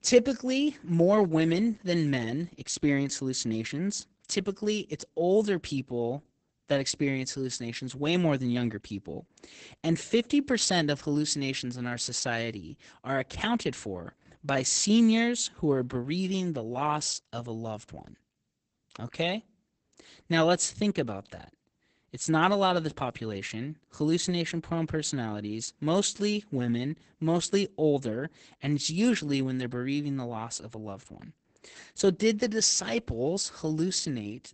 Typically, more women than men experience hallucinations. Typically, it's older people that experience hallucinations way more than younger people and 50% of hallucinations in our society are accounted for by seniors who are bereaving the loss of a loved one. okay now let's think about that it's not a lot of the population hallucination prone personalities mostly women mostly older and it's usually when they're bereaving the loss of a loved one so did the disciples hallucinate